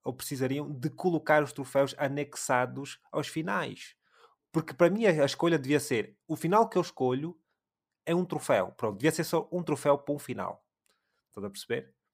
ou precisariam de colocar os troféus anexados aos finais. Porque para mim a escolha devia ser o final que eu escolho é um troféu. Pronto, devia ser só um troféu para um final. Toda a perceber?